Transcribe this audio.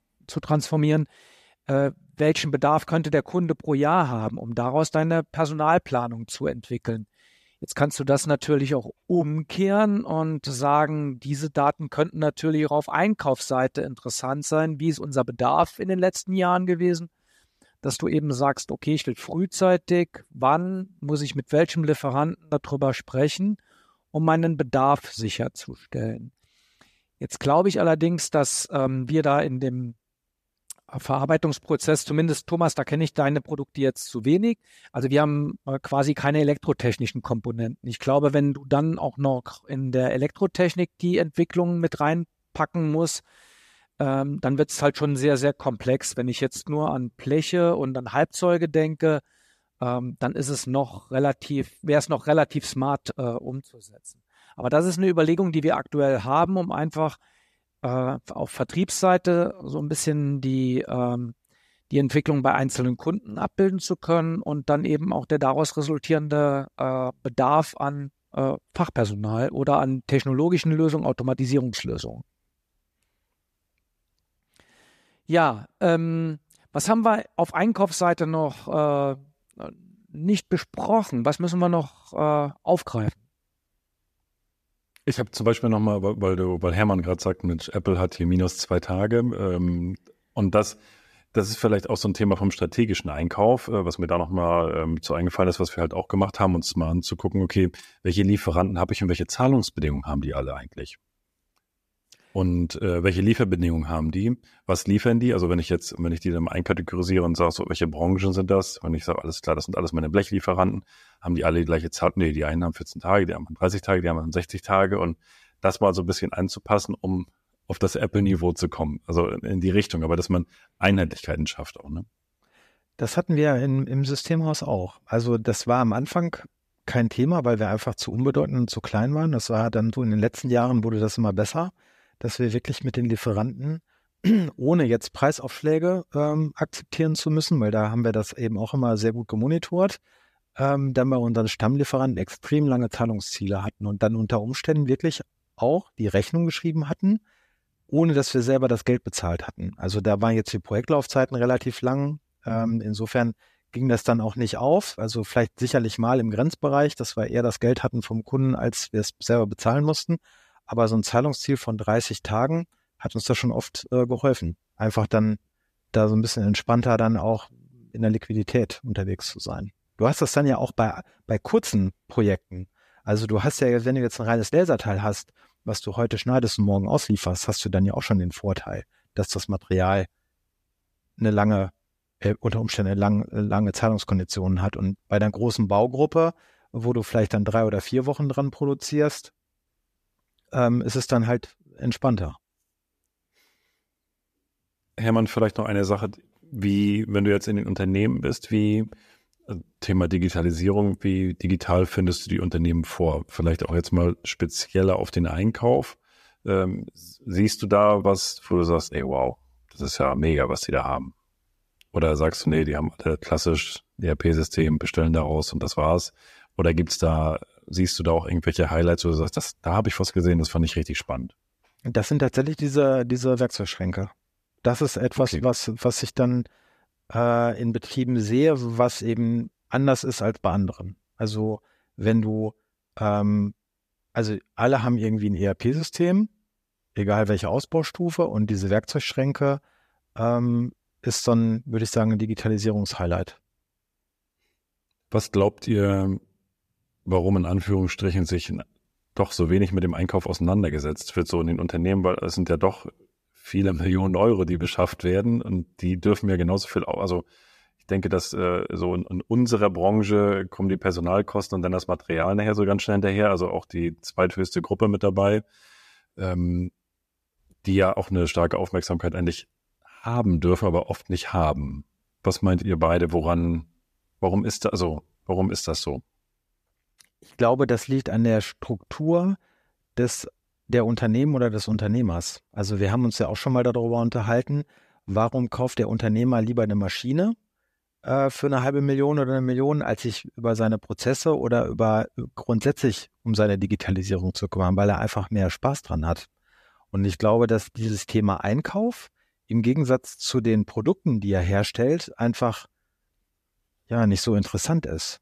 zu transformieren? Äh, welchen Bedarf könnte der Kunde pro Jahr haben, um daraus deine Personalplanung zu entwickeln? Jetzt kannst du das natürlich auch umkehren und sagen, diese Daten könnten natürlich auch auf Einkaufsseite interessant sein. Wie ist unser Bedarf in den letzten Jahren gewesen? Dass du eben sagst, okay, ich will frühzeitig, wann muss ich mit welchem Lieferanten darüber sprechen, um meinen Bedarf sicherzustellen? Jetzt glaube ich allerdings, dass ähm, wir da in dem Verarbeitungsprozess, zumindest Thomas, da kenne ich deine Produkte jetzt zu wenig. Also wir haben äh, quasi keine elektrotechnischen Komponenten. Ich glaube, wenn du dann auch noch in der Elektrotechnik die Entwicklung mit reinpacken musst, ähm, dann wird es halt schon sehr, sehr komplex. Wenn ich jetzt nur an Bleche und an Halbzeuge denke, ähm, dann ist es noch relativ, wäre es noch relativ smart, äh, umzusetzen. Aber das ist eine Überlegung, die wir aktuell haben, um einfach Uh, auf Vertriebsseite so ein bisschen die uh, die Entwicklung bei einzelnen Kunden abbilden zu können und dann eben auch der daraus resultierende uh, Bedarf an uh, Fachpersonal oder an technologischen Lösungen, Automatisierungslösungen. Ja, ähm, was haben wir auf Einkaufsseite noch uh, nicht besprochen? Was müssen wir noch uh, aufgreifen? Ich habe zum Beispiel nochmal, weil du, weil Hermann gerade sagt, mit Apple hat hier minus zwei Tage ähm, und das, das ist vielleicht auch so ein Thema vom strategischen Einkauf, äh, was mir da nochmal ähm, zu eingefallen ist, was wir halt auch gemacht haben, uns mal anzugucken, okay, welche Lieferanten habe ich und welche Zahlungsbedingungen haben die alle eigentlich und äh, welche Lieferbedingungen haben die, was liefern die, also wenn ich jetzt, wenn ich die dann mal einkategorisiere und sage, so welche Branchen sind das, wenn ich sage, alles klar, das sind alles meine Blechlieferanten, haben die alle die gleiche Zeit? nee, die einen haben 14 Tage, die anderen 30 Tage, die anderen haben 60 Tage und das mal so ein bisschen anzupassen, um auf das Apple-Niveau zu kommen, also in die Richtung, aber dass man Einheitlichkeiten schafft auch, ne? Das hatten wir in, im Systemhaus auch. Also das war am Anfang kein Thema, weil wir einfach zu unbedeutend und zu klein waren. Das war dann so in den letzten Jahren wurde das immer besser, dass wir wirklich mit den Lieferanten, ohne jetzt Preisaufschläge ähm, akzeptieren zu müssen, weil da haben wir das eben auch immer sehr gut gemonitort. Ähm, dann bei unseren Stammlieferanten extrem lange Zahlungsziele hatten und dann unter Umständen wirklich auch die Rechnung geschrieben hatten, ohne dass wir selber das Geld bezahlt hatten. Also da waren jetzt die Projektlaufzeiten relativ lang. Ähm, insofern ging das dann auch nicht auf. Also vielleicht sicherlich mal im Grenzbereich, dass wir eher das Geld hatten vom Kunden, als wir es selber bezahlen mussten. Aber so ein Zahlungsziel von 30 Tagen hat uns da schon oft äh, geholfen, einfach dann da so ein bisschen entspannter dann auch in der Liquidität unterwegs zu sein. Du hast das dann ja auch bei, bei kurzen Projekten. Also du hast ja, wenn du jetzt ein reines Laserteil hast, was du heute schneidest und morgen auslieferst, hast du dann ja auch schon den Vorteil, dass das Material eine lange, äh, unter Umständen eine lang, lange Zahlungskonditionen hat. Und bei einer großen Baugruppe, wo du vielleicht dann drei oder vier Wochen dran produzierst, ähm, ist es dann halt entspannter. Hermann, vielleicht noch eine Sache, wie, wenn du jetzt in den Unternehmen bist, wie. Thema Digitalisierung, wie digital findest du die Unternehmen vor? Vielleicht auch jetzt mal spezieller auf den Einkauf. Ähm, siehst du da was, wo du sagst, ey, wow, das ist ja mega, was die da haben? Oder sagst du, nee, die haben klassisch ERP-System, bestellen daraus und das war's? Oder gibt's da, siehst du da auch irgendwelche Highlights, wo du sagst, das, da habe ich was gesehen, das fand ich richtig spannend. Das sind tatsächlich diese, diese Werkzeugschränke. Das ist etwas, okay. was, was sich dann in Betrieben sehe, was eben anders ist als bei anderen. Also wenn du, ähm, also alle haben irgendwie ein ERP-System, egal welche Ausbaustufe, und diese Werkzeugschränke ähm, ist dann, würde ich sagen, ein Digitalisierungshighlight. Was glaubt ihr, warum in Anführungsstrichen sich doch so wenig mit dem Einkauf auseinandergesetzt wird, so in den Unternehmen, weil es sind ja doch viele Millionen Euro, die beschafft werden und die dürfen mir ja genauso viel auch. Also ich denke, dass äh, so in, in unserer Branche kommen die Personalkosten und dann das Material nachher so ganz schnell hinterher. Also auch die zweithöchste Gruppe mit dabei, ähm, die ja auch eine starke Aufmerksamkeit eigentlich haben dürfen, aber oft nicht haben. Was meint ihr beide? Woran, warum ist das, also warum ist das so? Ich glaube, das liegt an der Struktur des Der Unternehmen oder des Unternehmers. Also, wir haben uns ja auch schon mal darüber unterhalten, warum kauft der Unternehmer lieber eine Maschine äh, für eine halbe Million oder eine Million, als sich über seine Prozesse oder über grundsätzlich um seine Digitalisierung zu kümmern, weil er einfach mehr Spaß dran hat. Und ich glaube, dass dieses Thema Einkauf im Gegensatz zu den Produkten, die er herstellt, einfach ja nicht so interessant